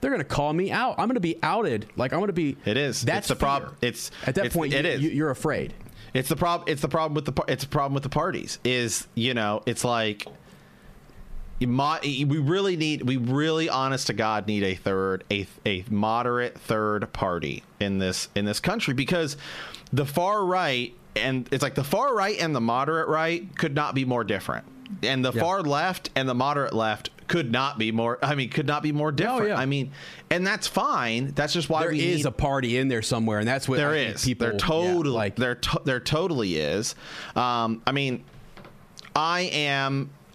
going to call me out I'm going to be outed like I'm going to be it is that's it's the problem it's at that it's, point it you, is you, you're afraid it's the problem it's the problem with the par- it's the problem with the parties is you know it's like. You mo- we really need we really honest to god need a third a a moderate third party in this in this country because the far right and it's like the far right and the moderate right could not be more different and the yeah. far left and the moderate left could not be more i mean could not be more different no, yeah. i mean and that's fine that's just why there we is need, a party in there somewhere and that's what there like is people they're totally yeah, like there to, there totally is um i mean i am